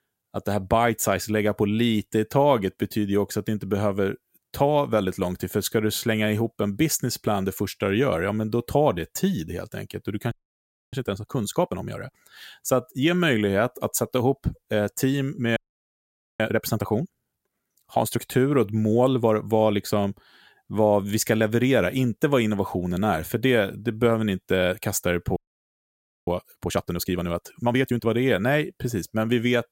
att det här bite size lägga på lite i taget, betyder ju också att det inte behöver ta väldigt lång tid. För ska du slänga ihop en business plan det första du gör, ja men då tar det tid helt enkelt. Och du kanske inte ens har kunskapen om att göra det. Så att ge möjlighet att sätta ihop eh, team med representation. Ha en struktur och ett mål vad var liksom, var vi ska leverera, inte vad innovationen är. För det, det behöver ni inte kasta er på på chatten och skriva nu att man vet ju inte vad det är. Nej, precis, men vi vet,